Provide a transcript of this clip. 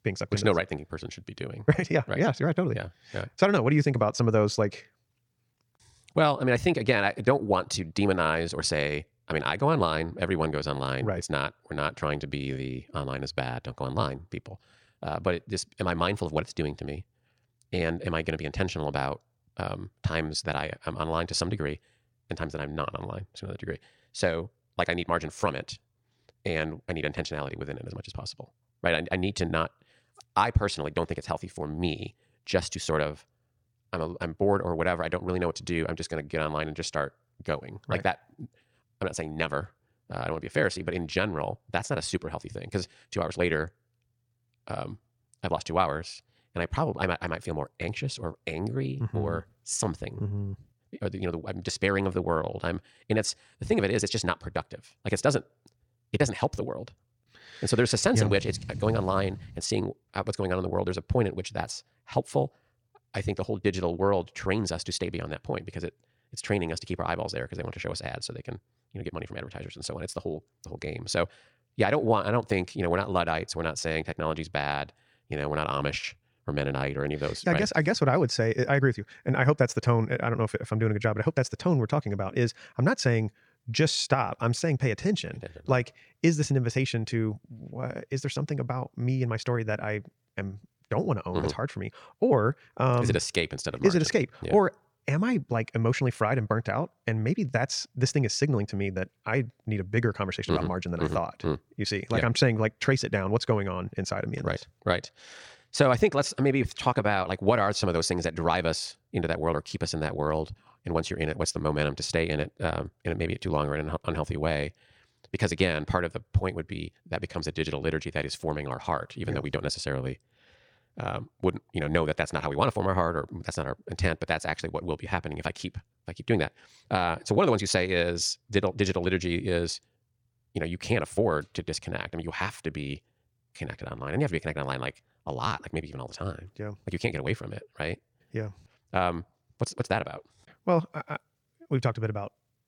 being sucked, which into no this. right-thinking person should be doing. right? Yeah. Right. Yeah. You're right. Totally. Yeah. Yeah. So I don't know. What do you think about some of those like? Well, I mean, I think again, I don't want to demonize or say, I mean, I go online, everyone goes online. Right. It's not, we're not trying to be the online is bad, don't go online people. Uh, but it, this, am I mindful of what it's doing to me? And am I going to be intentional about um, times that I am online to some degree and times that I'm not online to so another degree? So, like, I need margin from it and i need intentionality within it as much as possible right I, I need to not i personally don't think it's healthy for me just to sort of i'm a, i'm bored or whatever i don't really know what to do i'm just going to get online and just start going right. like that i'm not saying never uh, i don't want to be a pharisee but in general that's not a super healthy thing because two hours later um, i've lost two hours and I probably I might I might feel more anxious or angry mm-hmm. or something, mm-hmm. or the, you know. The, I'm despairing of the world. I'm, and it's the thing of it is, it's just not productive. Like it doesn't, it doesn't help the world. And so there's a sense yeah. in which it's going online and seeing what's going on in the world. There's a point at which that's helpful. I think the whole digital world trains us to stay beyond that point because it. It's training us to keep our eyeballs there because they want to show us ads so they can you know, get money from advertisers and so on. It's the whole the whole game. So yeah, I don't want I don't think you know we're not Luddites. We're not saying technology's bad, you know, we're not Amish or Mennonite or any of those yeah right? I guess I guess what I would say I agree with you, and I hope that's the tone I don't know if if I'm doing a good job, but I hope that's the tone we're talking about is I'm not saying just stop. I'm saying pay attention, pay attention. like, yeah. Is this an invitation to? what is there something about me and my story that I am don't want to own? Mm-hmm. That's hard for me. Or um, is it escape instead of? Margin? Is it escape? Yeah. Or am I like emotionally fried and burnt out? And maybe that's this thing is signaling to me that I need a bigger conversation mm-hmm. about margin than mm-hmm. I thought. Mm-hmm. You see, like yeah. I'm saying, like trace it down. What's going on inside of me? And right, this? right so i think let's maybe talk about like what are some of those things that drive us into that world or keep us in that world and once you're in it what's the momentum to stay in it and um, it may be too long or in an unhealthy way because again part of the point would be that becomes a digital liturgy that is forming our heart even yeah. though we don't necessarily um, wouldn't you know, know that that's not how we want to form our heart, or that's not our intent, but that's actually what will be happening if I keep if I keep doing that. Uh, so one of the ones you say is digital digital liturgy is, you know, you can't afford to disconnect. I mean, you have to be connected online, and you have to be connected online like a lot, like maybe even all the time. Yeah, like you can't get away from it, right? Yeah. Um, what's what's that about? Well, I. I... We've talked a bit about